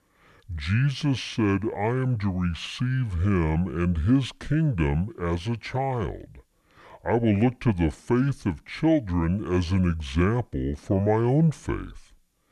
Jesus said I am to receive Him and His kingdom as a child. I will look to the faith of children as an example for my own faith.